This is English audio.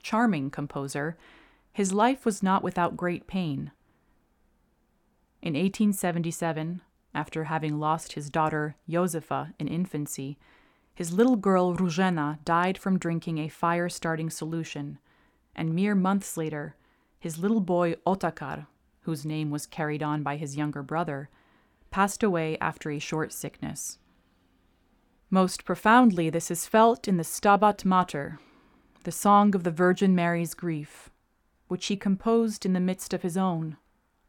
charming composer, his life was not without great pain. In 1877, after having lost his daughter, Josefa, in infancy, his little girl, Ruzhena, died from drinking a fire starting solution, and mere months later, his little boy, Otakar, whose name was carried on by his younger brother, passed away after a short sickness. Most profoundly, this is felt in the Stabat Mater, the song of the Virgin Mary's grief, which he composed in the midst of his own.